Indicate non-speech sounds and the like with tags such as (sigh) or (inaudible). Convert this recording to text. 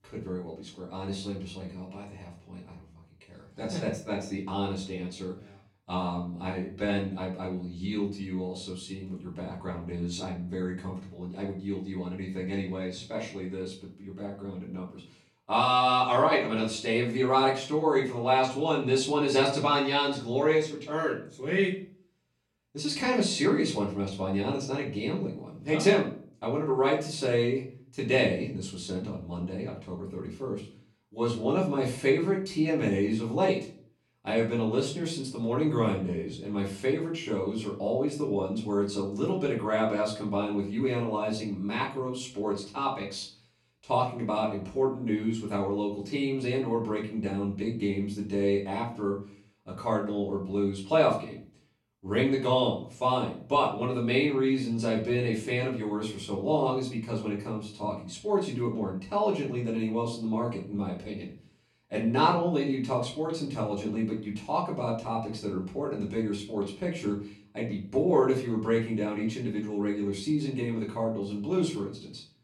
could very well be square honestly i'm just like i'll oh, buy the half point i don't fucking care that's (laughs) that's that's the honest answer yeah. um i ben I, I will yield to you also seeing what your background is i'm very comfortable and i would yield you on anything anyway especially (laughs) this but your background in numbers uh, all right, I'm going to stay of the erotic story for the last one. This one is Esteban Yan's Glorious Return. Sweet. This is kind of a serious one from Esteban Yan. It's not a gambling one. No. Hey, Tim, I wanted to write to say today, and this was sent on Monday, October 31st, was one of my favorite TMAs of late. I have been a listener since the morning grind days, and my favorite shows are always the ones where it's a little bit of grab ass combined with you analyzing macro sports topics talking about important news with our local teams and or breaking down big games the day after a cardinal or blues playoff game ring the gong fine but one of the main reasons i've been a fan of yours for so long is because when it comes to talking sports you do it more intelligently than anyone else in the market in my opinion and not only do you talk sports intelligently but you talk about topics that are important in the bigger sports picture i'd be bored if you were breaking down each individual regular season game of the cardinals and blues for instance